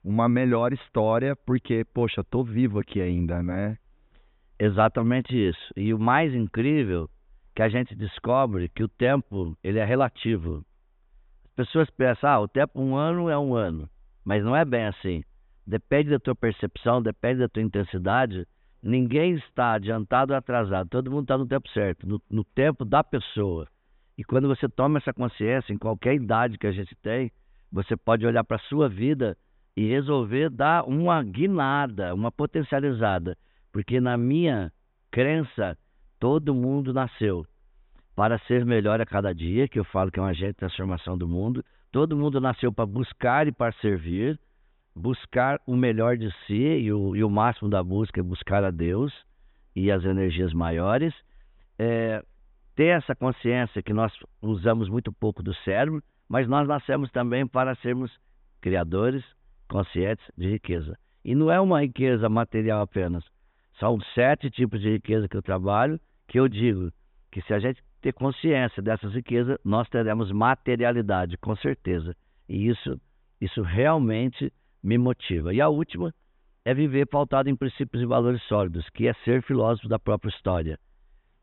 uma melhor história, porque poxa, tô vivo aqui ainda, né? Exatamente isso. E o mais incrível é que a gente descobre que o tempo ele é relativo. As pessoas pensam, ah, o tempo um ano é um ano, mas não é bem assim. Depende da tua percepção, depende da tua intensidade. Ninguém está adiantado ou atrasado. Todo mundo está no tempo certo, no, no tempo da pessoa. E quando você toma essa consciência, em qualquer idade que a gente tem, você pode olhar para a sua vida e resolver dar uma guinada, uma potencializada. Porque, na minha crença, todo mundo nasceu para ser melhor a cada dia, que eu falo que é um agente de transformação do mundo. Todo mundo nasceu para buscar e para servir, buscar o melhor de si e o, e o máximo da busca é buscar a Deus e as energias maiores. É. Ter essa consciência que nós usamos muito pouco do cérebro, mas nós nascemos também para sermos criadores conscientes de riqueza. E não é uma riqueza material apenas, são sete tipos de riqueza que eu trabalho. Que eu digo que se a gente ter consciência dessas riquezas, nós teremos materialidade, com certeza. E isso, isso realmente me motiva. E a última é viver pautado em princípios e valores sólidos que é ser filósofo da própria história